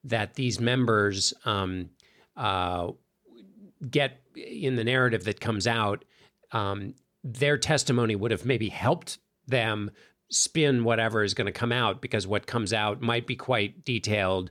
that these members um, uh, get in the narrative that comes out, um, their testimony would have maybe helped. Them spin whatever is going to come out because what comes out might be quite detailed,